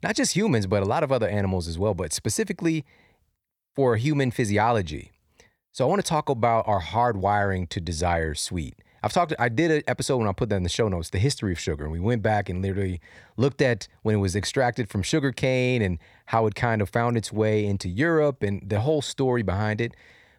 not just humans but a lot of other animals as well but specifically for human physiology, so I want to talk about our hardwiring to desire sweet. I've talked, I did an episode when I put that in the show notes, the history of sugar, and we went back and literally looked at when it was extracted from sugar cane and how it kind of found its way into Europe and the whole story behind it.